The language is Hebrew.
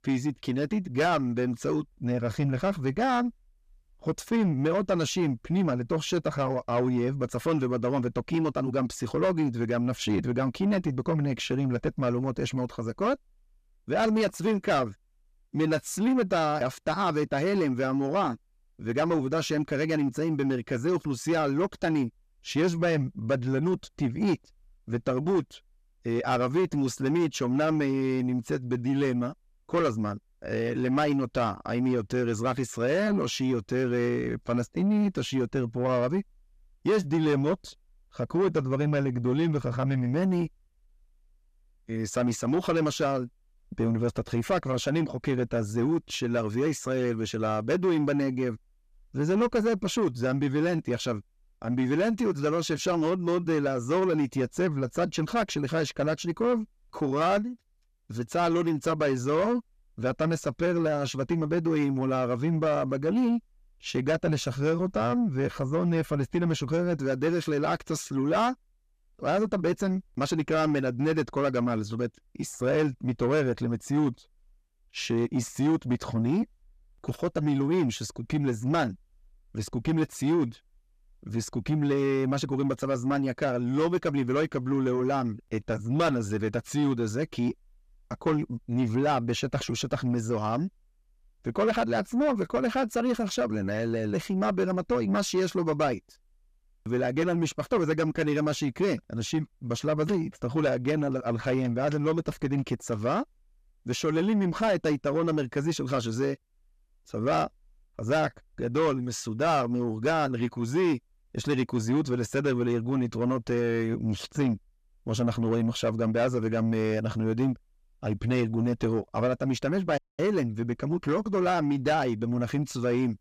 פיזית קינטית, גם באמצעות נערכים לכך וגם... חוטפים מאות אנשים פנימה לתוך שטח האויב, בצפון ובדרום, ותוקעים אותנו גם פסיכולוגית וגם נפשית וגם קינטית, בכל מיני הקשרים לתת מהלומות אש מאוד חזקות, ואז מייצבים קו, מנצלים את ההפתעה ואת ההלם והמורא, וגם העובדה שהם כרגע נמצאים במרכזי אוכלוסייה לא קטנים, שיש בהם בדלנות טבעית ותרבות אה, ערבית מוסלמית, שאומנם אה, נמצאת בדילמה כל הזמן. למה היא נוטה? האם היא יותר אזרח ישראל, או שהיא יותר אה, פלסטינית, או שהיא יותר פרואה ערבית? יש דילמות. חקרו את הדברים האלה גדולים וחכמים ממני. סמי אה, סמוכה, למשל, באוניברסיטת חיפה, כבר שנים חוקר את הזהות של ערביי ישראל ושל הבדואים בנגב, וזה לא כזה פשוט, זה אמביווילנטי. עכשיו, אמביווילנטיות זה דבר שאפשר מאוד מאוד euh, לעזור לה להתייצב לצד שנחק, שלך, כשלך יש קלצ'ליקוב, קורד, וצהל לא נמצא באזור. ואתה מספר לשבטים הבדואים או לערבים בגליל שהגעת לשחרר אותם וחזון פלסטינה המשוחררת והדרך לאל-אקטה סלולה ואז אתה בעצם, מה שנקרא, מנדנד את כל הגמל. זאת אומרת, ישראל מתעוררת למציאות שהיא סיוט ביטחוני. כוחות המילואים שזקוקים לזמן וזקוקים לציוד וזקוקים למה שקוראים בצבא זמן יקר לא מקבלים ולא יקבלו לעולם את הזמן הזה ואת הציוד הזה כי... הכל נבלע בשטח שהוא שטח מזוהם, וכל אחד לעצמו, וכל אחד צריך עכשיו לנהל לחימה ברמתו, עם מה שיש לו בבית, ולהגן על משפחתו, וזה גם כנראה מה שיקרה. אנשים בשלב הזה יצטרכו להגן על, על חייהם, ואז הם לא מתפקדים כצבא, ושוללים ממך את היתרון המרכזי שלך, שזה צבא חזק, גדול, מסודר, מאורגן, ריכוזי, יש לריכוזיות ולסדר ולארגון יתרונות אה, מופצים, כמו שאנחנו רואים עכשיו גם בעזה, וגם אה, אנחנו יודעים. על פני ארגוני טרור, אבל אתה משתמש בהלם ובכמות לא גדולה מדי במונחים צבאיים